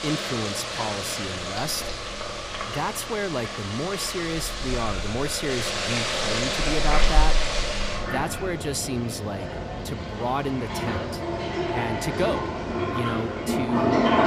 influence policy, and the rest. That's where, like, the more serious we are, the more serious you claim to be about that, that's where it just seems like to broaden the tent and to go, you know, to